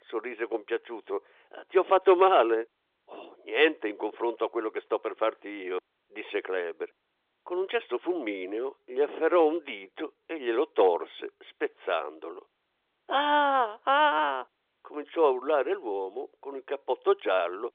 sorrise compiaciuto. Ti ho fatto male. Oh, niente, in confronto a quello che sto per farti io, disse Kleber. Con un gesto fulmineo gli afferrò un dito e glielo torse spezzandolo. Ah ah! cominciò a urlare l'uomo con il cappotto giallo,